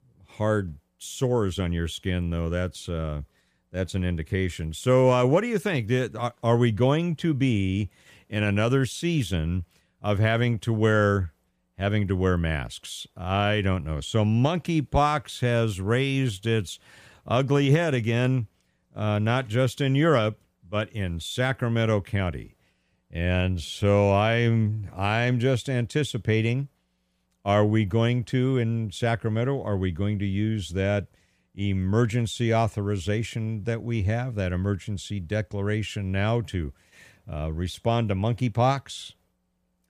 hard sores on your skin, though, that's uh, that's an indication. So, uh, what do you think? Are we going to be in another season of having to wear? Having to wear masks, I don't know. So monkeypox has raised its ugly head again, uh, not just in Europe but in Sacramento County. And so I'm I'm just anticipating: Are we going to in Sacramento? Are we going to use that emergency authorization that we have, that emergency declaration now, to uh, respond to monkeypox?